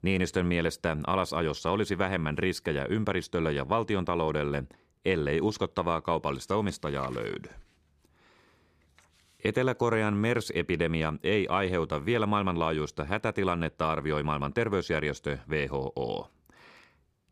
Niinistön mielestä alasajossa olisi vähemmän riskejä ympäristölle ja valtiontaloudelle, ellei uskottavaa kaupallista omistajaa löydy. Etelä-Korean MERS-epidemia ei aiheuta vielä maailmanlaajuista hätätilannetta, arvioi maailman terveysjärjestö WHO.